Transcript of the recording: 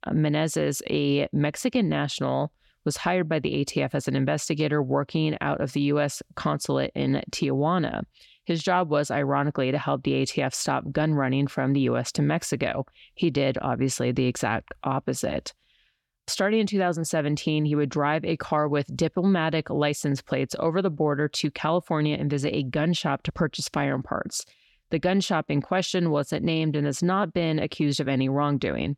Menezes, a Mexican national was hired by the atf as an investigator working out of the u.s consulate in tijuana his job was ironically to help the atf stop gun running from the u.s to mexico he did obviously the exact opposite starting in 2017 he would drive a car with diplomatic license plates over the border to california and visit a gun shop to purchase firearm parts the gun shop in question was not named and has not been accused of any wrongdoing